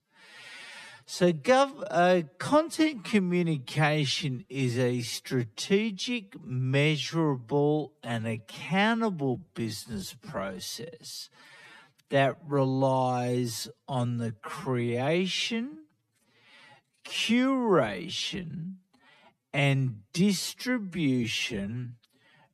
So, gov- uh, content communication is a strategic, measurable, and accountable business process that relies on the creation, curation, and distribution